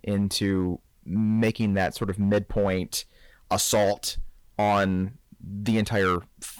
into making that sort of midpoint Assault on the entire